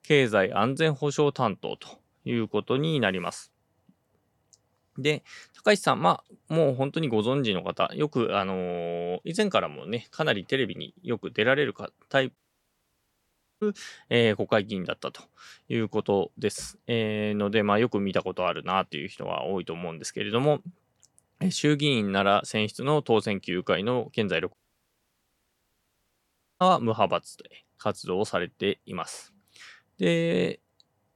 経済安全保障担当ということになります。で、高市さん、まあ、もう本当にご存知の方、よく、あのー、以前からもね、かなりテレビによく出られるか、タイプる、えー、国会議員だったということです。えー、ので、まあ、よく見たことあるな、という人は多いと思うんですけれども、えー、衆議院なら選出の当選9回の現在今は無派閥で活動をされています。で、